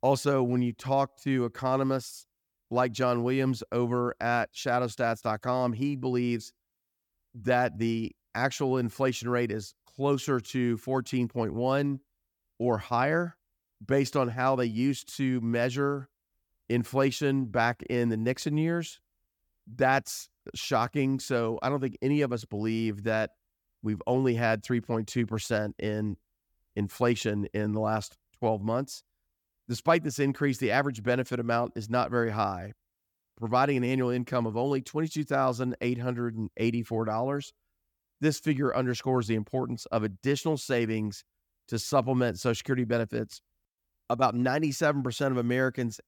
Also, when you talk to economists like John Williams over at shadowstats.com, he believes that the actual inflation rate is closer to 14.1 or higher based on how they used to measure. Inflation back in the Nixon years, that's shocking. So, I don't think any of us believe that we've only had 3.2% in inflation in the last 12 months. Despite this increase, the average benefit amount is not very high, providing an annual income of only $22,884. This figure underscores the importance of additional savings to supplement Social Security benefits. About 97% of Americans